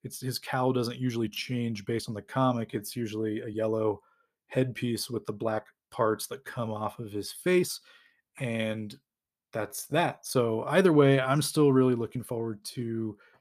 it's his cowl doesn't usually change based on the comic. It's usually a yellow headpiece with the black parts that come off of his face, and that's that. So either way, I'm still really looking forward to